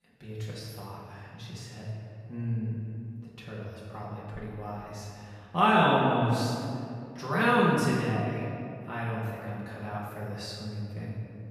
And Beatrice thought and she said, Hmm, the turtle is probably pretty wise. I almost drowned today. I don't think I'm cut out for this swimming thing.